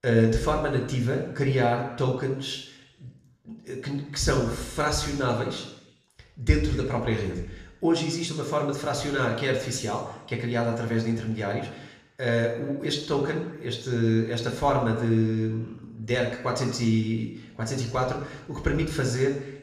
Uh, de forma nativa, criar tokens que, que são fracionáveis dentro da própria rede. Hoje existe uma forma de fracionar que é artificial, que é criada através de intermediários. Uh, o, este token, este, esta forma de, de ERC-404, o que permite fazer